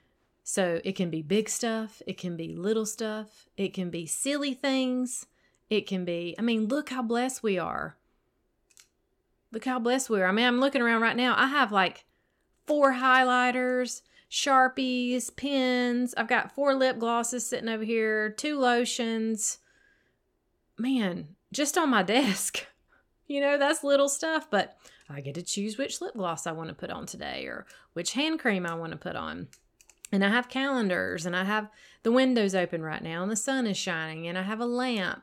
So it can be big stuff. It can be little stuff. It can be silly things. It can be, I mean, look how blessed we are. Look how blessed we are. I mean, I'm looking around right now. I have like, Four highlighters, sharpies, pens. I've got four lip glosses sitting over here, two lotions. Man, just on my desk. You know, that's little stuff, but I get to choose which lip gloss I want to put on today or which hand cream I want to put on. And I have calendars, and I have the windows open right now, and the sun is shining, and I have a